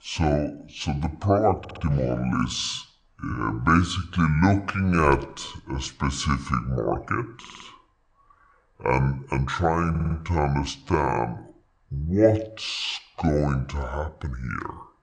so so the proactive model is uh, basically looking at a specific market and and trying to understand what's going to happen here